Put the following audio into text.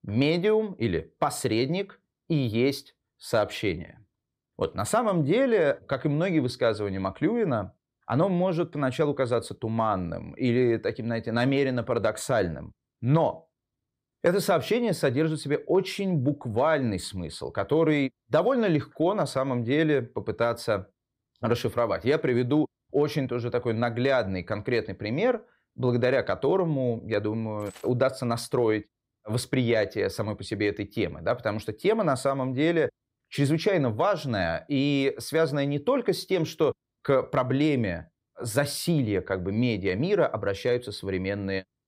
Медиум или посредник и есть сообщение. Вот на самом деле, как и многие высказывания Маклюина, оно может поначалу казаться туманным или таким, знаете, намеренно парадоксальным. Но это сообщение содержит в себе очень буквальный смысл, который довольно легко на самом деле попытаться расшифровать. Я приведу очень тоже такой наглядный, конкретный пример, благодаря которому, я думаю, удастся настроить восприятие самой по себе этой темы. Да? Потому что тема на самом деле чрезвычайно важная и связанная не только с тем, что к проблеме засилия как бы, медиа мира обращаются современные